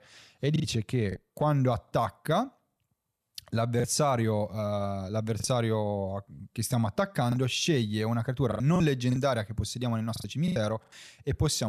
e dice che quando attacca l'avversario, uh, l'avversario che stiamo attaccando sceglie una creatura non leggendaria che possediamo nel nostro cimitero e